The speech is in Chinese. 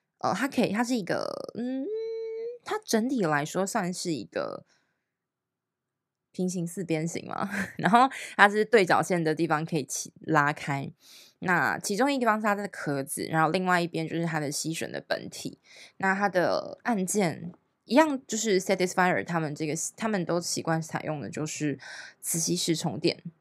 呃，它可以，它是一个，嗯，它整体来说算是一个。平行四边形嘛，然后它是对角线的地方可以起拉开。那其中一个地方是它的壳子，然后另外一边就是它的吸吮的本体。那它的按键一样，就是 Satisfier 他们这个他们都习惯采用的就是磁吸式充电